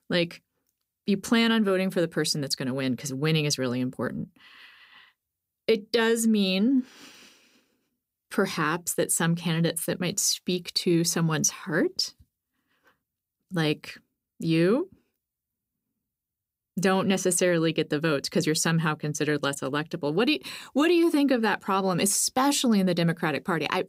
Like. You plan on voting for the person that's going to win because winning is really important. It does mean, perhaps, that some candidates that might speak to someone's heart, like you, don't necessarily get the votes because you're somehow considered less electable. What do you, what do you think of that problem, especially in the Democratic Party? I,